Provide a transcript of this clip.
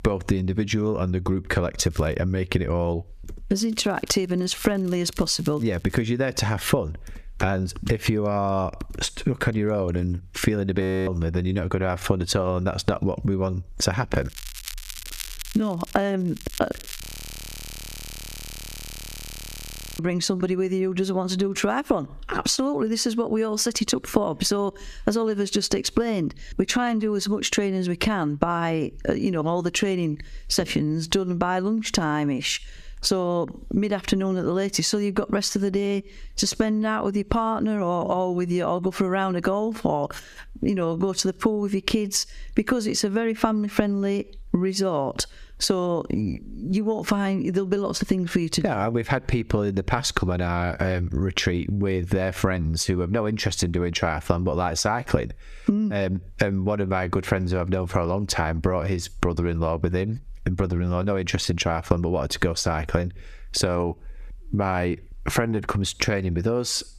both the individual and the group collectively and making it all as interactive and as friendly as possible. Yeah, because you're there to have fun. And if you are stuck on your own and feeling a bit lonely, then you're not going to have fun at all. And that's not what we want to happen. No, um, you bring somebody with you who doesn't want to do triathlon? absolutely. this is what we all set it up for. so, as oliver's just explained, we try and do as much training as we can by, you know, all the training sessions done by lunchtime-ish. so, mid-afternoon at the latest, so you've got rest of the day to spend out with your partner or, or with your, or go for a round of golf or, you know, go to the pool with your kids because it's a very family-friendly resort. so, you won't find there'll be lots of things for you to yeah, do and we've had people in the past come on our um, retreat with their friends who have no interest in doing triathlon but like cycling mm. um, and one of my good friends who I've known for a long time brought his brother-in-law with him and brother-in-law no interest in triathlon but wanted to go cycling so my friend had come to training with us